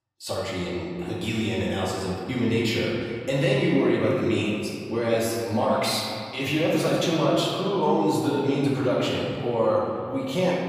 Sartrean, Hegelian analysis of human nature. And then you worry about the means. Whereas Marx, if you emphasize too much, who owns the means of production or we can't